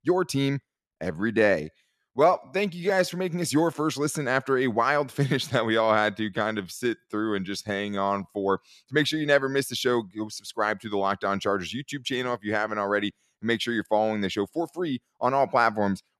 your team every day. Well, thank you guys for making this your first listen after a wild finish that we all had to kind of sit through and just hang on for. To make sure you never miss the show, go subscribe to the Lockdown Chargers YouTube channel if you haven't already. And make sure you're following the show for free on all platforms